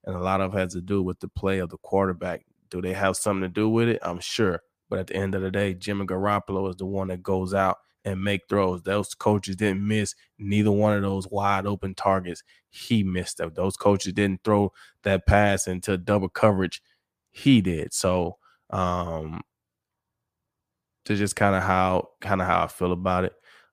and a lot of it has to do with the play of the quarterback. Do they have something to do with it? I'm sure. But at the end of the day, Jimmy Garoppolo is the one that goes out and make throws. Those coaches didn't miss neither one of those wide open targets. He missed them. Those coaches didn't throw that pass into double coverage. He did. So um to just kind of how kind of how I feel about it.